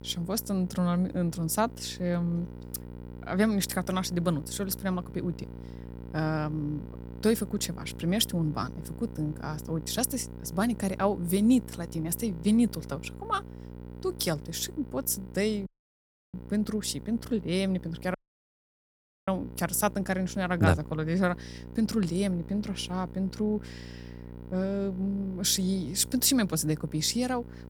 Și am fost într-un, într-un sat și aveam niște cartonașe de bănuți Și eu le spuneam la copii, Uite, tu ai făcut ceva și primești un ban. Ai făcut încă asta. Uite, și asta sunt banii care au venit la tine. Asta e venitul tău. Și acum tu cheltuiești și poți să dai pentru și pentru lemne, pentru că era chiar sat în care nici nu era gaz da. acolo, deci era pentru lemne, pentru așa, pentru uh, și, și, pentru și mai poți să copii și erau